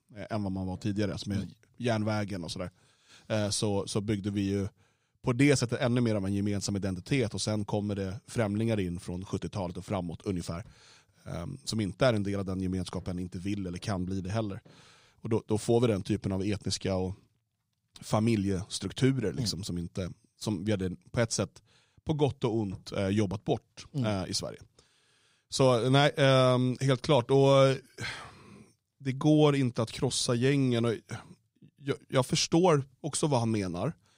eh, än vad man var tidigare. Alltså med Järnvägen och så där. Eh, så, så byggde vi ju på det sättet ännu mer av en gemensam identitet och sen kommer det främlingar in från 70-talet och framåt ungefär. Eh, som inte är en del av den gemenskapen, inte vill eller kan bli det heller. Och då, då får vi den typen av etniska och familjestrukturer liksom, mm. som, inte, som vi hade på ett sätt på gott och ont eh, jobbat bort mm. eh, i Sverige. Så nej, eh, helt klart. Och, det går inte att krossa gängen. Och, jag, jag förstår också vad han menar